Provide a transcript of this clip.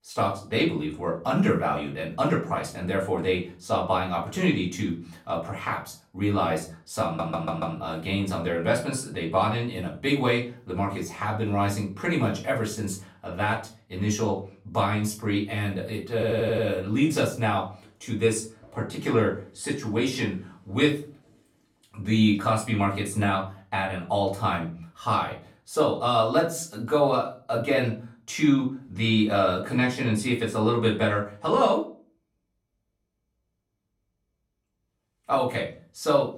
stocks they believed were undervalued and underpriced, and therefore they saw a buying opportunity to uh, perhaps realize some uh, gains on their investments. They bought in in a big way. The markets have been rising pretty much ever since that initial buying spree, and it uh, leads us now to this particular situation with. The Cosby market's now at an all time high. So uh, let's go uh, again to the uh, connection and see if it's a little bit better. Hello? Oh, okay. So